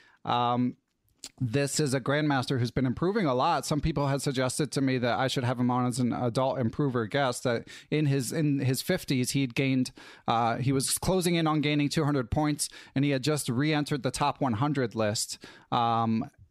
um, this is a grandmaster who's been improving a lot. Some people had suggested to me that I should have him on as an adult improver guest. That in his in his fifties, he he'd gained. Uh, he was closing in on gaining two hundred points, and he had just reentered the top one hundred list. Um,